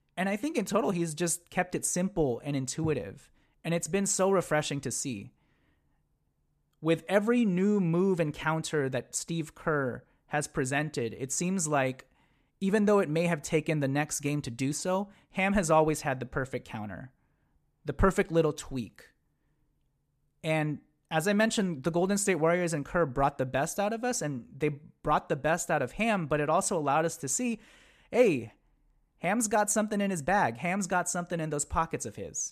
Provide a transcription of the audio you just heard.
And I think in total, he's just kept it simple and intuitive. And it's been so refreshing to see. With every new move and counter that Steve Kerr has presented, it seems like even though it may have taken the next game to do so, Ham has always had the perfect counter. The perfect little tweak, and as I mentioned, the Golden State Warriors and Kerr brought the best out of us, and they brought the best out of Ham. But it also allowed us to see, hey, Ham's got something in his bag. Ham's got something in those pockets of his,